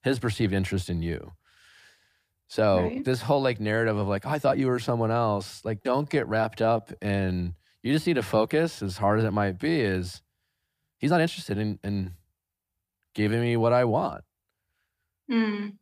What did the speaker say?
his perceived interest in you. So, right. this whole like narrative of like, oh, I thought you were someone else, like, don't get wrapped up in, you just need to focus as hard as it might be, is he's not interested in, in giving me what I want. Mm.